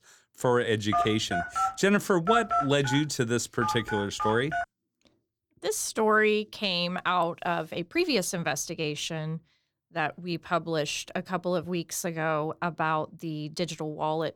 for education. Jennifer, what led you to this particular story? this story came out of a previous investigation that we published a couple of weeks ago about the digital wallet